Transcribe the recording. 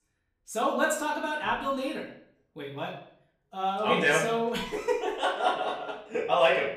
so let's talk about abdul nader wait what uh, okay, I'm down. so i like him